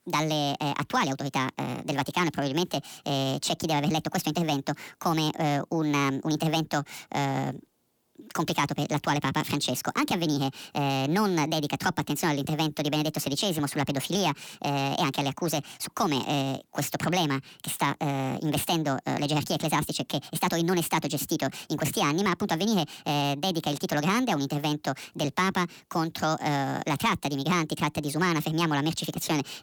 dalle eh, attuali autorità eh, del Vaticano e probabilmente eh, c'è chi deve aver letto questo intervento come eh, un, um, un intervento eh, complicato per l'attuale Papa Francesco. Anche a venire eh, non dedica troppa attenzione all'intervento di Benedetto XVI sulla pedofilia eh, e anche alle accuse su come. Eh, questo problema che sta eh, investendo eh, le gerarchie ecclesiastiche che è stato e non è stato gestito in questi anni, ma appunto a venire eh, dedica il titolo grande a un intervento del Papa contro eh, la tratta di migranti, tratta disumana, fermiamo la mercificazione